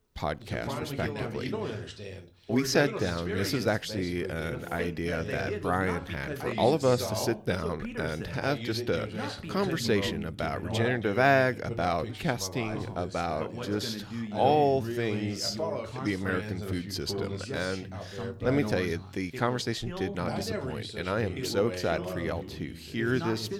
podcast respectively we sat down this is actually an idea that brian had for all of us to sit down and have just a conversation about regenerative ag about casting about just all things the american food system and let me tell you the conversation did not disappoint and i am so excited for y'all to hear this